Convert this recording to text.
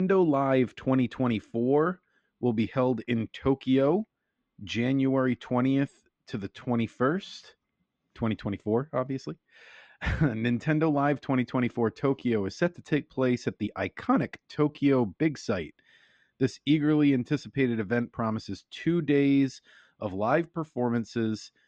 Live 2024 will be held in Tokyo, January 20th to the 21st, 2024, obviously. Nintendo Live 2024 Tokyo is set to take place at the iconic Tokyo Big Site. This eagerly anticipated event promises two days of live performances